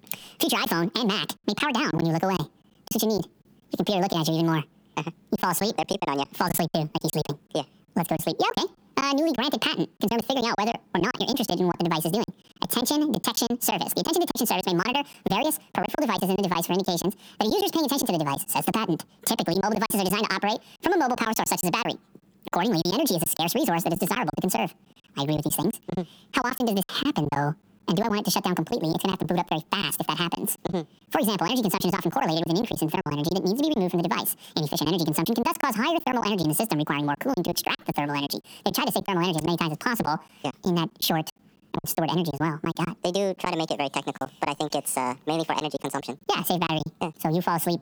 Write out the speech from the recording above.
future iphone and mac may power down when you look away just what you need. Your computer looking at you even more. Uh-huh. You fall asleep. They're peeping on you. Falls asleep too, like he's sleeping. Yeah. Let's go to sleep. Yeah, okay. Uh, newly granted patent concerned with figuring out whether or not you're interested in what the device is doing. Attention detection service. The attention detection service may monitor various peripheral devices in the device for indications that a user is paying attention to the device, says the patent. Typically, mobile devices are designed to operate from a mobile power source such as a battery. Accordingly, the energy is a scarce resource that is desirable to conserve. I agree with these things. Mm-hmm. How often does this happen though? And do I want it to shut down completely? It's gonna have to boot up very fast if that happens. hmm for example, energy consumption is often correlated with an increase in thermal energy that needs to be removed from the device. Inefficient energy consumption can thus cause higher thermal energy in the system, requiring more cooling to extract the thermal energy. They try to say thermal energy as many times as possible yeah. in that short, and well, just the word energy as well. My God, they do try to make it very technical, but I think it's uh, mainly for energy consumption. Yeah, save battery. Yeah. So you fall asleep